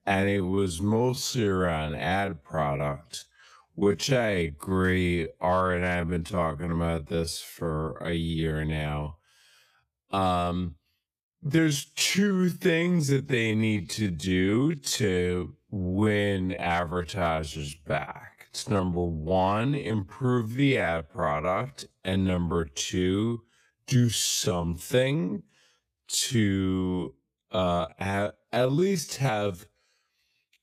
And it was mostly around ad product, which I agree R and I've been talking about this for a year now. Um, there's two things that they need to do to win advertisers back. It's number one, improve the ad product. And number two, do something to uh, ha- at least have